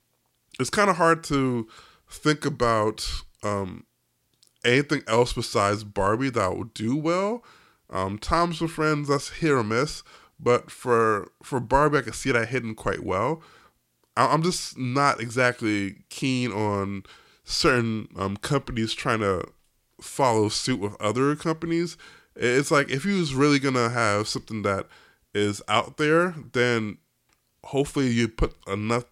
It's kind of hard to think about um, anything else besides Barbie that would do well. Um, Tom's with friends, that's hit or miss. But for, for Barbie, I can see that hidden quite well. I'm just not exactly keen on certain um, companies trying to follow suit with other companies. It's like if you're really going to have something that is out there, then hopefully you put enough